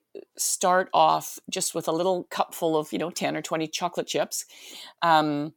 start off just with a little cup full of you know 10 or 20 chocolate chips. Um,